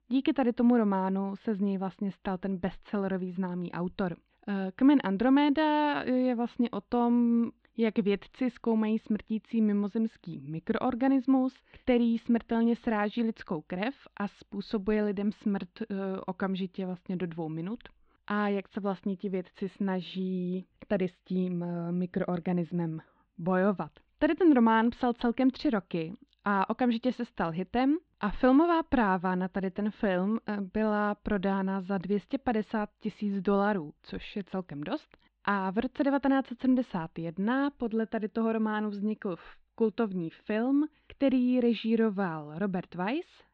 díky tady tomu románu se z něj vlastně stal ten bestsellerový známý autor. Kmen Androméda je vlastně o tom, jak vědci zkoumají smrtící mimozemský mikroorganismus, který smrtelně sráží lidskou krev a způsobuje lidem smrt okamžitě vlastně do dvou minut. A jak se vlastně ti vědci snaží tady s tím mikroorganismem bojovat? Tady ten román psal celkem tři roky a okamžitě se stal hitem. A filmová práva na tady ten film byla prodána za 250 tisíc dolarů, což je celkem dost. A v roce 1971 podle tady toho románu vznikl v kultovní film, který režíroval Robert Weiss.